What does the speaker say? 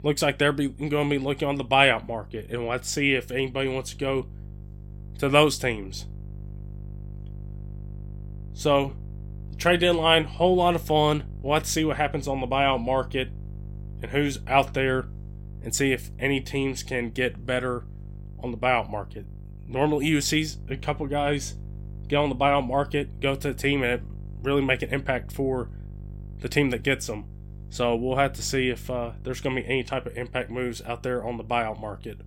Looks like they're going to be looking on the buyout market. And let's we'll see if anybody wants to go to those teams. So, the trade deadline, a whole lot of fun. Let's we'll see what happens on the buyout market and who's out there. And see if any teams can get better on the buyout market. Normally, you see a couple guys get on the buyout market, go to a team, and it really make an impact for the team that gets them. So we'll have to see if uh, there's going to be any type of impact moves out there on the buyout market.